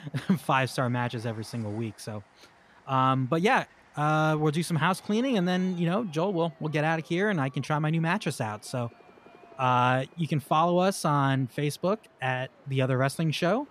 five-star matches every single week so um, but yeah uh, we'll do some house cleaning and then you know joel we'll get out of here and i can try my new mattress out so uh, you can follow us on facebook at the other wrestling show